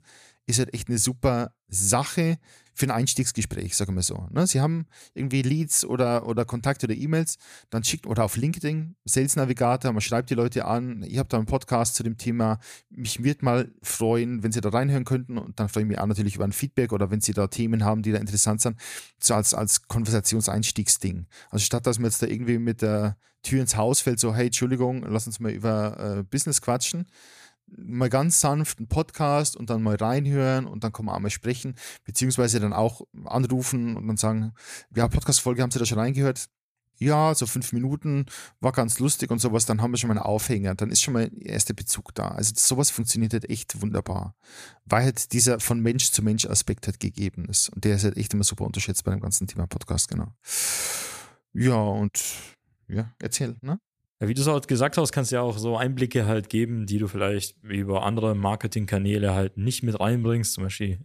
ist halt echt eine super Sache für ein Einstiegsgespräch, sagen wir so. Sie haben irgendwie Leads oder Kontakte oder, oder E-Mails, dann schickt oder auf LinkedIn, Sales Navigator, man schreibt die Leute an, ich habe da einen Podcast zu dem Thema. Mich würde mal freuen, wenn sie da reinhören könnten. Und dann freue ich mich auch natürlich über ein Feedback oder wenn sie da Themen haben, die da interessant sind, so als, als Konversationseinstiegsding. Also statt, dass man jetzt da irgendwie mit der Tür ins Haus fällt: so, hey, Entschuldigung, lass uns mal über äh, Business quatschen. Mal ganz sanft einen Podcast und dann mal reinhören und dann kommen wir auch mal sprechen, beziehungsweise dann auch anrufen und dann sagen, ja, Podcast-Folge haben Sie da schon reingehört? Ja, so fünf Minuten war ganz lustig und sowas. Dann haben wir schon mal einen Aufhänger. Dann ist schon mal der erste Bezug da. Also sowas funktioniert halt echt wunderbar, weil halt dieser von Mensch zu Mensch Aspekt halt gegeben ist. Und der ist halt echt immer super unterschätzt bei dem ganzen Thema Podcast, genau. Ja, und ja, erzähl, ne? Wie du es auch gesagt hast, kannst du ja auch so Einblicke halt geben, die du vielleicht über andere Marketingkanäle halt nicht mit reinbringst, zum Beispiel